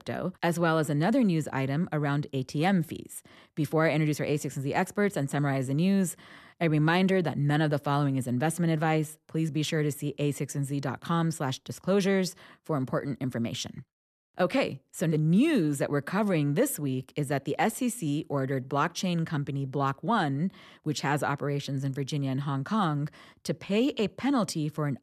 as well as another news item around ATM fees. Before I introduce our A6 and Z experts and summarize the news, a reminder that none of the following is investment advice. Please be sure to see A6andz.com/slash disclosures for important information okay so the news that we're covering this week is that the sec ordered blockchain company block one which has operations in virginia and hong kong to pay a penalty for an